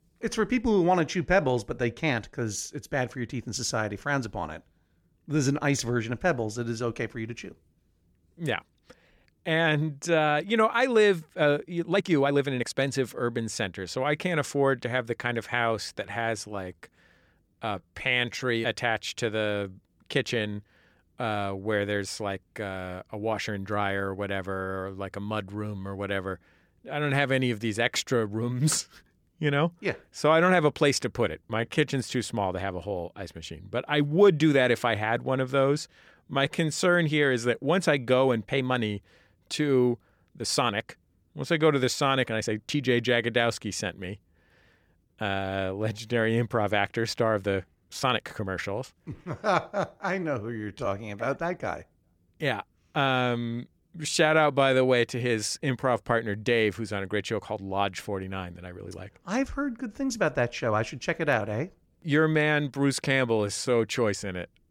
It's for people who want to chew pebbles, but they can't because it's bad for your teeth and society frowns upon it. There's an ice version of pebbles that is okay for you to chew. Yeah. And, uh, you know, I live, uh, like you, I live in an expensive urban center. So I can't afford to have the kind of house that has like. A pantry attached to the kitchen uh, where there's like uh, a washer and dryer or whatever, or like a mud room or whatever. I don't have any of these extra rooms, you know? Yeah. So I don't have a place to put it. My kitchen's too small to have a whole ice machine. But I would do that if I had one of those. My concern here is that once I go and pay money to the Sonic, once I go to the Sonic and I say, TJ Jagodowski sent me, uh, legendary improv actor star of the Sonic commercials I know who you're talking about that guy yeah um shout out by the way to his improv partner Dave who's on a great show called Lodge 49 that I really like I've heard good things about that show I should check it out eh your man Bruce Campbell is so choice in it